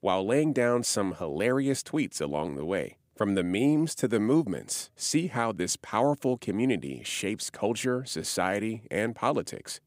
while laying down some hilarious tweets along the way. From the memes to the movements, see how this powerful community shapes culture, society, and politics.